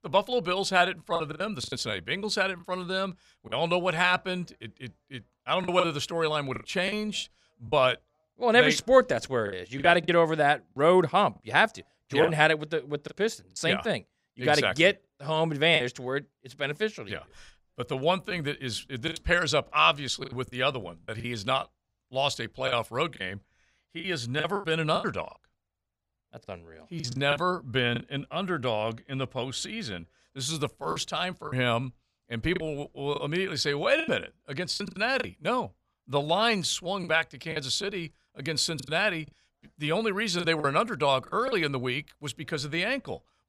the Buffalo Bills had it in front of them. The Cincinnati Bengals had it in front of them. We all know what happened. It it it. I don't know whether the storyline would have changed, but well, in they- every sport, that's where it is. You You've yeah. got to get over that road hump. You have to. Jordan yeah. had it with the with the Pistons. Same yeah. thing. You have got to get home advantage to where it's beneficial to yeah. you. Do. But the one thing that is, this pairs up obviously with the other one that he has not lost a playoff road game. He has never been an underdog. That's unreal. He's never been an underdog in the postseason. This is the first time for him, and people will immediately say, wait a minute, against Cincinnati. No, the line swung back to Kansas City against Cincinnati. The only reason they were an underdog early in the week was because of the ankle.